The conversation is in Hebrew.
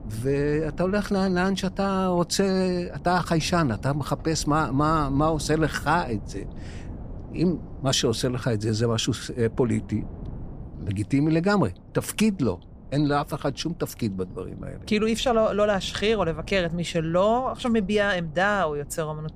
ואתה הולך לאן שאתה רוצה, אתה חיישן, אתה מחפש מה, מה, מה עושה לך את זה. אם מה שעושה לך את זה זה משהו פוליטי, לגיטימי לגמרי, תפקיד לא. אין לאף אחד שום תפקיד בדברים האלה. כאילו אי אפשר לא, לא להשחיר או לבקר את מי שלא עכשיו מביע עמדה או יוצר אמנות